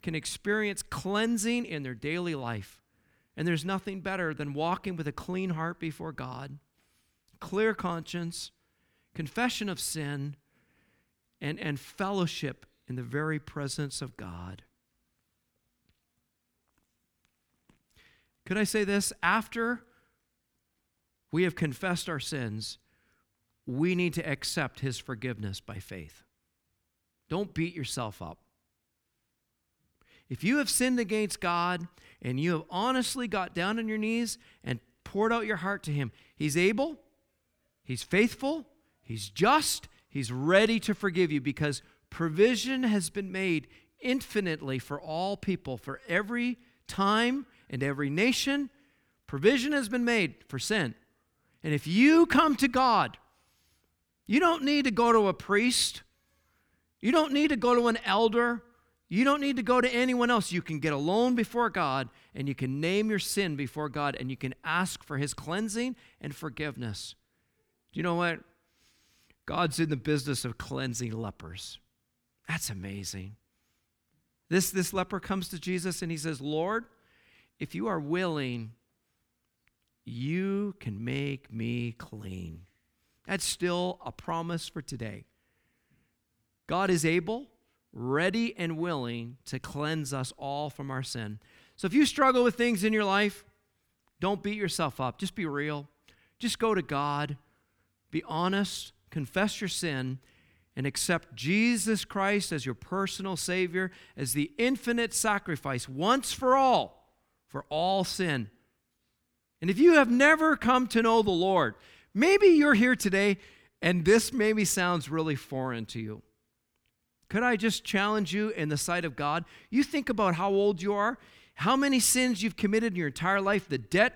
can experience cleansing in their daily life and there's nothing better than walking with a clean heart before god clear conscience confession of sin and, and fellowship in the very presence of god could i say this after we have confessed our sins we need to accept his forgiveness by faith don't beat yourself up If you have sinned against God and you have honestly got down on your knees and poured out your heart to Him, He's able, He's faithful, He's just, He's ready to forgive you because provision has been made infinitely for all people, for every time and every nation. Provision has been made for sin. And if you come to God, you don't need to go to a priest, you don't need to go to an elder. You don't need to go to anyone else. You can get alone before God and you can name your sin before God and you can ask for his cleansing and forgiveness. Do you know what? God's in the business of cleansing lepers. That's amazing. This, this leper comes to Jesus and he says, Lord, if you are willing, you can make me clean. That's still a promise for today. God is able. Ready and willing to cleanse us all from our sin. So, if you struggle with things in your life, don't beat yourself up. Just be real. Just go to God. Be honest. Confess your sin and accept Jesus Christ as your personal Savior, as the infinite sacrifice once for all for all sin. And if you have never come to know the Lord, maybe you're here today and this maybe sounds really foreign to you. Could I just challenge you in the sight of God? You think about how old you are, how many sins you've committed in your entire life, the debt